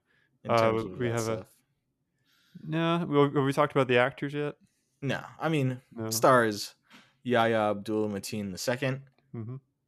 Uh, we have stuff. a No, nah, have we talked about the actors yet? No. I mean, no. stars: Yaya Abdul Mateen II mm-hmm.